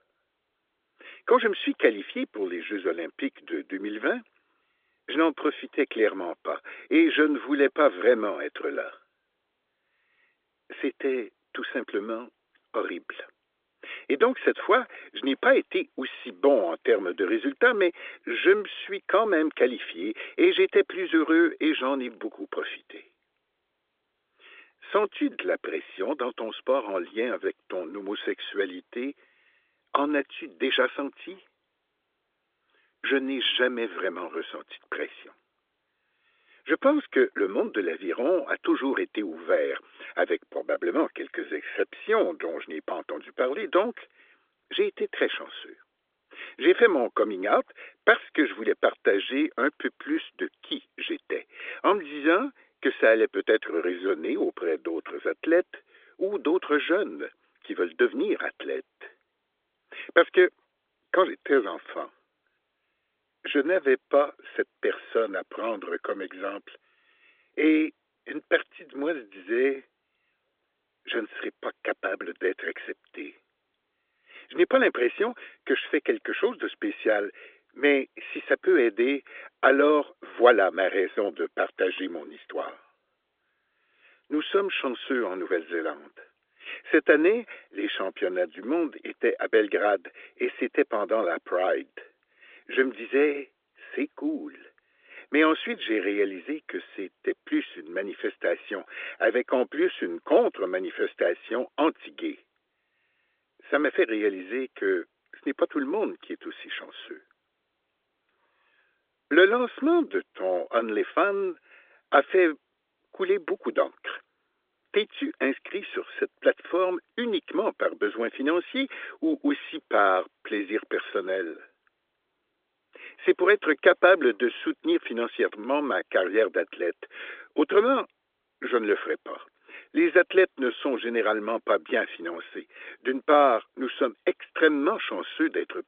Quand je me suis qualifié pour les Jeux Olympiques de 2020, je n'en profitais clairement pas et je ne voulais pas vraiment être là. C'était tout simplement horrible. Et donc cette fois, je n'ai pas été aussi bon en termes de résultats, mais je me suis quand même qualifié et j'étais plus heureux et j'en ai beaucoup profité. Sens-tu de la pression dans ton sport en lien avec ton homosexualité En as-tu déjà senti Je n'ai jamais vraiment ressenti de pression. Je pense que le monde de l'aviron a toujours été ouvert, avec probablement quelques exceptions dont je n'ai pas entendu parler, donc j'ai été très chanceux. J'ai fait mon coming out parce que je voulais partager un peu plus de qui j'étais, en me disant que ça allait peut-être résonner auprès d'autres athlètes ou d'autres jeunes qui veulent devenir athlètes. Parce que, quand j'étais enfant, je n'avais pas cette personne à prendre comme exemple, et une partie de moi se disait Je ne serais pas capable d'être accepté. Je n'ai pas l'impression que je fais quelque chose de spécial, mais si ça peut aider, alors voilà ma raison de partager mon histoire. Nous sommes chanceux en Nouvelle-Zélande. Cette année, les championnats du monde étaient à Belgrade et c'était pendant la Pride. Je me disais ⁇ C'est cool !⁇ Mais ensuite j'ai réalisé que c'était plus une manifestation, avec en plus une contre-manifestation anti-gay. Ça m'a fait réaliser que ce n'est pas tout le monde qui est aussi chanceux. Le lancement de ton OnlyFans a fait couler beaucoup d'encre. T'es-tu inscrit sur cette plateforme uniquement par besoin financier ou aussi par plaisir personnel c'est pour être capable de soutenir financièrement ma carrière d'athlète autrement je ne le ferai pas. Les athlètes ne sont généralement pas bien financés. D'une part, nous sommes extrêmement chanceux d'être